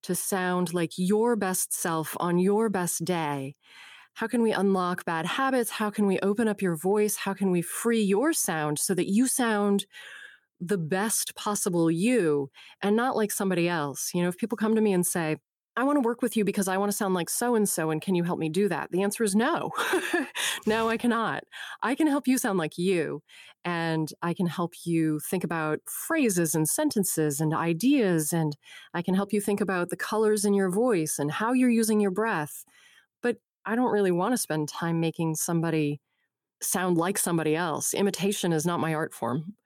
to sound like your best self on your best day? How can we unlock bad habits? How can we open up your voice? How can we free your sound so that you sound the best possible you and not like somebody else? You know, if people come to me and say, I want to work with you because I want to sound like so and so, and can you help me do that? The answer is no. No, I cannot. I can help you sound like you and I can help you think about phrases and sentences and ideas and I can help you think about the colors in your voice and how you're using your breath. But I don't really want to spend time making somebody sound like somebody else. Imitation is not my art form.